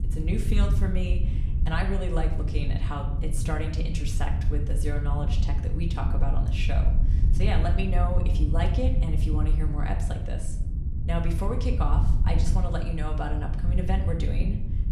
It's a new field for me, and I really like looking at how it's starting to intersect with the zero-knowledge tech that we talk about on the show. So yeah, let me know if you like it and if you want to hear more eps like this. Now, before we kick off, I just want to let you know about an upcoming event we're doing.